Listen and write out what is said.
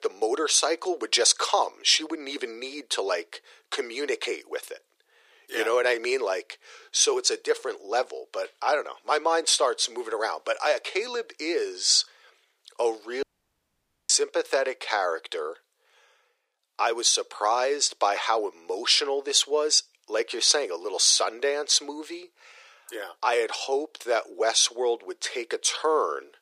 the motorcycle would just come. She wouldn't even need to like communicate with it. You yeah. know what I mean? Like, so it's a different level. But I don't know. My mind starts moving around. But I, Caleb is a really sympathetic character. I was surprised by how emotional this was. Like you're saying, a little Sundance movie. Yeah, I had hoped that Westworld would take a turn.